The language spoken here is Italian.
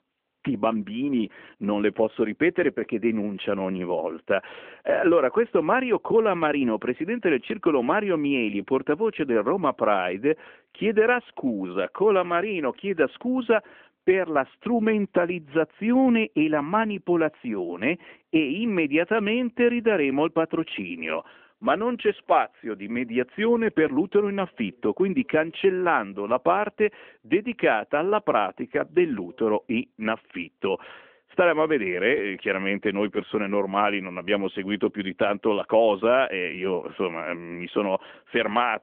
I bambini non le posso ripetere perché denunciano ogni volta. Allora, questo Mario Colamarino, presidente del circolo Mario Mieli, portavoce del Roma Pride, chiederà scusa. Colamarino chiede scusa per la strumentalizzazione e la manipolazione e immediatamente ridaremo il patrocinio ma non c'è spazio di mediazione per l'utero in affitto, quindi cancellando la parte dedicata alla pratica dell'utero in affitto. Staremo a vedere, chiaramente noi persone normali non abbiamo seguito più di tanto la cosa. Io insomma, mi sono